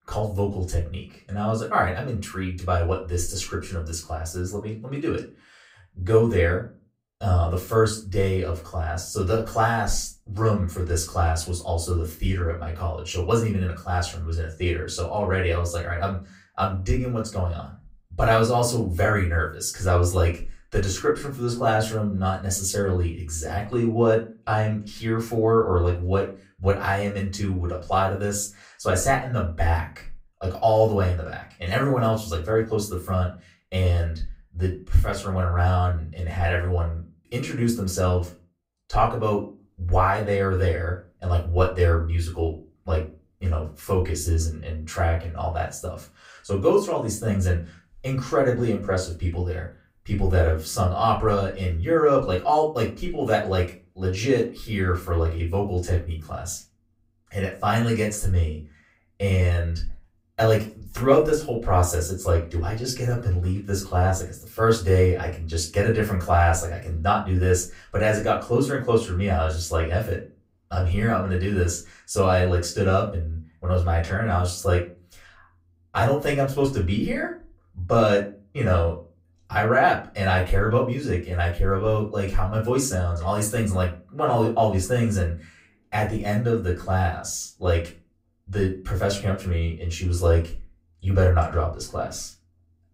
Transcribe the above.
called vocal technique and i was like all right i'm intrigued by what this description of this class is let me let me do it go there uh, the first day of class so the class room for this class was also the theater at my college so it wasn't even in a classroom it was in a theater so already I was like all right i'm I'm digging what's going on but I was also very nervous because I was like the description for this classroom not necessarily exactly what I'm here for or like what what I am into would apply to this so I sat in the back like all the way in the back and everyone else was like very close to the front and the professor went around and had everyone Introduce themselves, talk about why they are there, and like what their musical like you know focus is, and, and track, and all that stuff. So goes through all these things, and incredibly impressive people there, people that have sung opera in Europe, like all like people that like legit here for like a vocal technique class, and it finally gets to me, and. I, like throughout this whole process it's like do i just get up and leave this class like it's the first day i can just get a different class like i can not do this but as it got closer and closer to me i was just like eff it i'm here i'm going to do this so i like stood up and when it was my turn i was just like i don't think i'm supposed to be here but you know i rap and i care about music and i care about like how my voice sounds and all these things and like when all, all these things and at the end of the class like the professor came up to me and she was like, You better not drop this class.